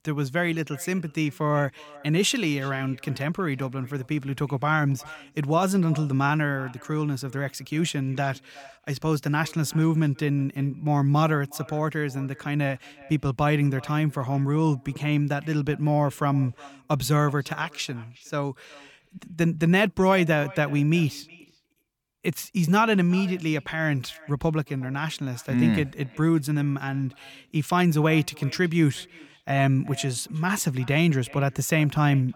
There was very little sympathy for initially around contemporary Dublin for the people who took up arms. It wasn't until the manner, or the cruelness of their execution that I suppose the nationalist movement in, in more moderate supporters and the kind of people biding their time for Home Rule became that little bit more from observer to action. So the, the Ned Broy that, that we meet. It's, he's not an immediately apparent Republican or nationalist. I mm. think it, it broods in him and he finds a way to contribute, um, which is massively dangerous, but at the same time